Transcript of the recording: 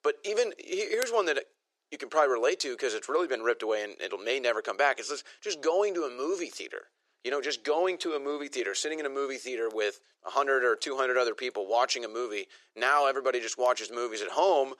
But even—here's one that you can probably relate to because it's really been ripped away and it may never come back. It's just going to a movie theater. You know, just going to a movie theater, sitting in a movie theater with 100 or 200 other people watching a movie. Now everybody just watches movies at home.